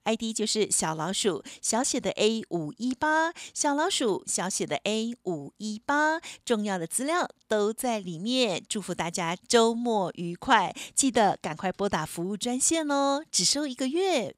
，ID 就是小老鼠小写的 A 五一八，小老鼠小写的 A 五一八，重要的资料都在里面。祝福大家周末愉快，记得赶快拨打服务专线哦，只收一个月